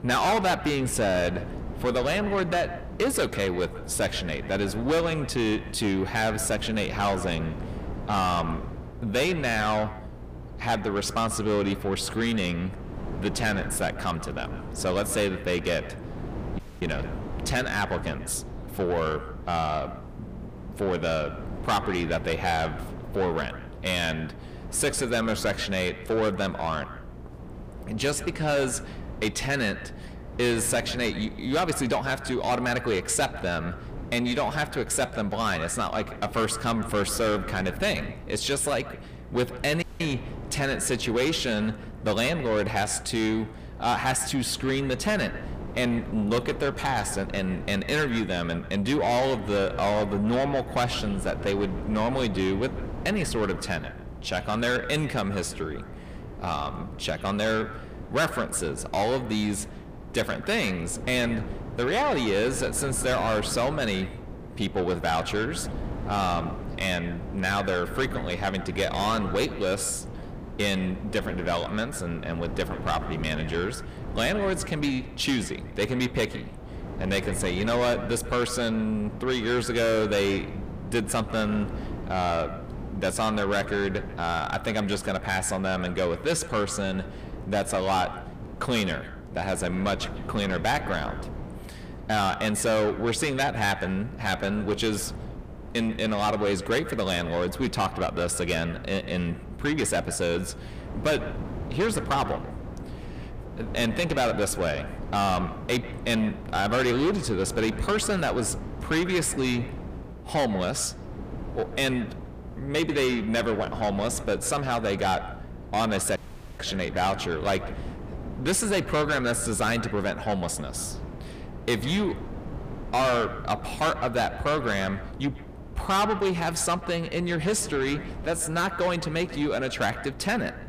now, all that being said, for the landlord that. Is okay with Section Eight. That is willing to to have Section Eight housing. Um, they now have the responsibility for screening the tenants that come to them. So let's say that they get, you know, ten applicants for uh, for the property that they have for rent, and six of them are Section Eight, four of them aren't. And just because a tenant is section eight, you, you obviously don't have to automatically accept them. And you don't have to accept them blind. It's not like a first come first serve kind of thing. It's just like, with any tenant situation, the landlord has to, uh, has to screen the tenant and look at their past and, and, and interview them and, and do all of the all of the normal questions that they would normally do with any sort of tenant, check on their income history, um, check on their references, all of these Different things. And the reality is that since there are so many people with vouchers, um, and now they're frequently having to get on wait lists in different developments and, and with different property managers, landlords can be choosy. They can be picky and they can say, you know what, this person three years ago, they did something uh, that's on their record. Uh, I think I'm just going to pass on them and go with this person that's a lot cleaner that has a much cleaner background. Uh, and so we're seeing that happen happen, which is in in a lot of ways great for the landlords. We've talked about this again in, in previous episodes, but here's the problem and think about it this way. Um, a and I've already alluded to this, but a person that was previously homeless and maybe they never went homeless, but somehow they got on a section eight voucher like, this is a program that's designed to prevent homelessness. If you are a part of that program, you probably have something in your history that's not going to make you an attractive tenant.